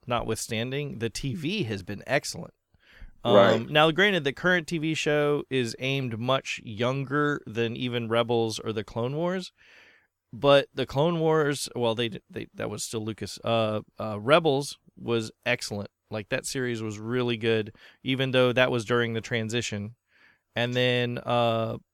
notwithstanding, the TV has been excellent. Um, right now, granted, the current TV show is aimed much younger than even Rebels or the Clone Wars, but the Clone Wars, well, they, they that was still Lucas uh, uh, Rebels was excellent like that series was really good even though that was during the transition and then uh,